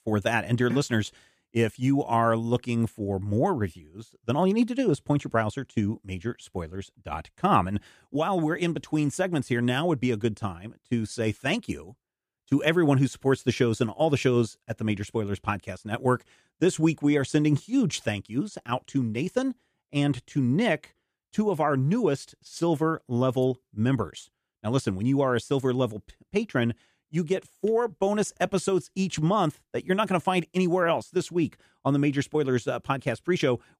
for that, and dear yeah. listeners. If you are looking for more reviews, then all you need to do is point your browser to majorspoilers.com. And while we're in between segments here, now would be a good time to say thank you to everyone who supports the shows and all the shows at the Major Spoilers Podcast Network. This week, we are sending huge thank yous out to Nathan and to Nick, two of our newest silver level members. Now, listen, when you are a silver level p- patron, you get four bonus episodes each month that you're not going to find anywhere else. This week on the Major Spoilers uh, podcast pre show,